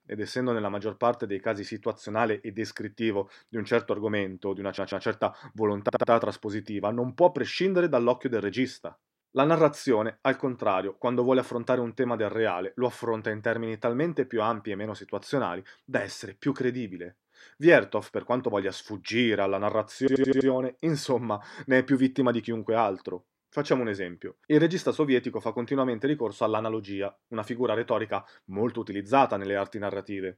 ed essendo nella maggior parte dei casi situazionale e descrittivo di un certo argomento, di una certa volontà traspositiva, non può prescindere dall'occhio del regista. La narrazione, al contrario, quando vuole affrontare un tema del reale, lo affronta in termini talmente più ampi e meno situazionali, da essere più credibile. Viertov, per quanto voglia sfuggire alla narrazione, insomma, ne è più vittima di chiunque altro. Facciamo un esempio. Il regista sovietico fa continuamente ricorso all'analogia, una figura retorica molto utilizzata nelle arti narrative.